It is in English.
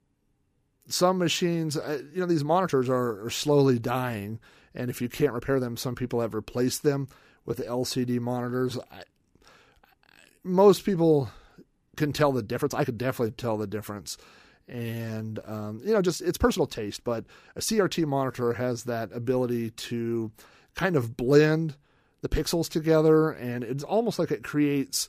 some machines, uh, you know, these monitors are, are slowly dying, and if you can't repair them, some people have replaced them with LCD monitors. I, most people can tell the difference. I could definitely tell the difference. And um, you know, just it's personal taste, but a CRT monitor has that ability to kind of blend the pixels together and it's almost like it creates